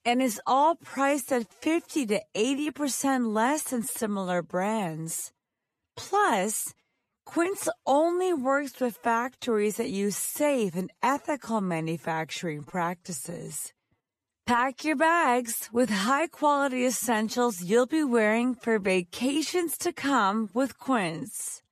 And is all priced at 50 to 80% less than similar brands. Plus, Quince only works with factories that use safe and ethical manufacturing practices. Pack your bags with high-quality essentials you'll be wearing for vacations to come with Quince.